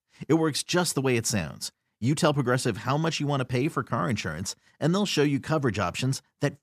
It works just the way it sounds. You tell Progressive how much you want to pay for car insurance, and they'll show you coverage options that